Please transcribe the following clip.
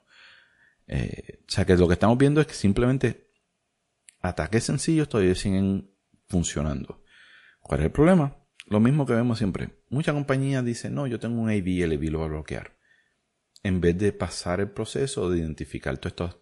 Eh, o sea que lo que estamos viendo es que simplemente ataques sencillos todavía siguen funcionando. ¿Cuál es el problema? Lo mismo que vemos siempre. Muchas compañías dicen: No, yo tengo un AV y el AV lo va a bloquear. En vez de pasar el proceso de identificar todos estos